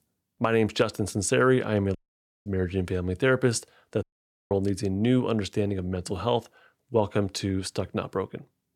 my name is justin sinceri i am a marriage and family therapist that world needs a new understanding of mental health welcome to stuck not broken